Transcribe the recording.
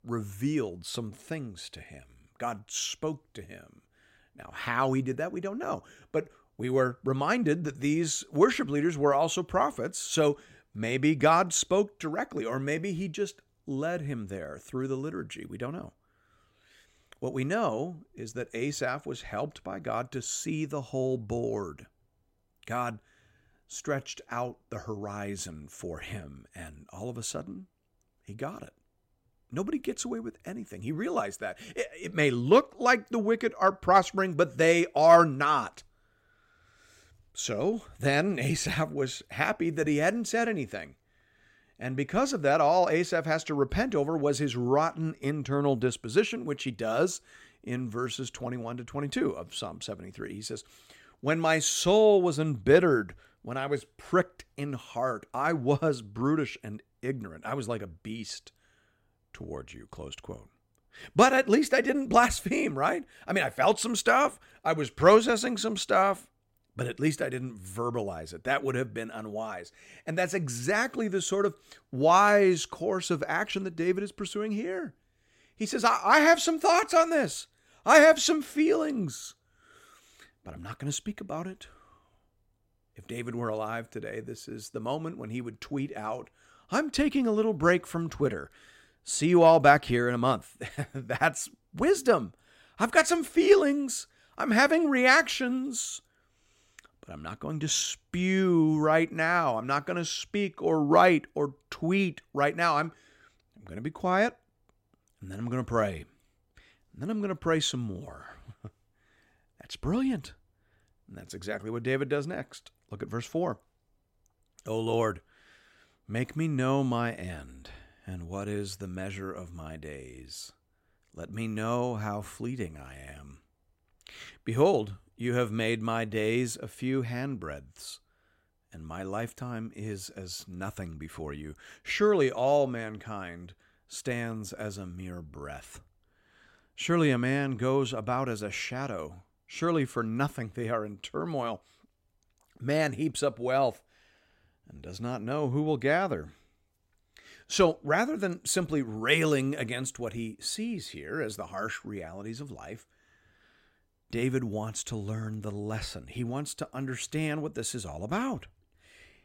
revealed some things to him. God spoke to him. Now, how he did that, we don't know. But we were reminded that these worship leaders were also prophets. So maybe God spoke directly, or maybe he just led him there through the liturgy. We don't know. What we know is that Asaph was helped by God to see the whole board. God stretched out the horizon for him, and all of a sudden, he got it. Nobody gets away with anything. He realized that. It, it may look like the wicked are prospering, but they are not. So then Asaph was happy that he hadn't said anything. And because of that, all Asaph has to repent over was his rotten internal disposition, which he does in verses 21 to 22 of Psalm 73. He says, When my soul was embittered, when I was pricked in heart, I was brutish and ignorant, I was like a beast towards you close quote but at least i didn't blaspheme right i mean i felt some stuff i was processing some stuff but at least i didn't verbalize it that would have been unwise and that's exactly the sort of wise course of action that david is pursuing here he says i, I have some thoughts on this i have some feelings. but i'm not going to speak about it if david were alive today this is the moment when he would tweet out i'm taking a little break from twitter. See you all back here in a month. that's wisdom. I've got some feelings. I'm having reactions. But I'm not going to spew right now. I'm not going to speak or write or tweet right now. I'm, I'm going to be quiet, and then I'm going to pray. And then I'm going to pray some more. that's brilliant. And that's exactly what David does next. Look at verse 4. Oh, Lord, make me know my end. And what is the measure of my days? Let me know how fleeting I am. Behold, you have made my days a few handbreadths, and my lifetime is as nothing before you. Surely all mankind stands as a mere breath. Surely a man goes about as a shadow. Surely for nothing they are in turmoil. Man heaps up wealth and does not know who will gather. So rather than simply railing against what he sees here as the harsh realities of life, David wants to learn the lesson. He wants to understand what this is all about.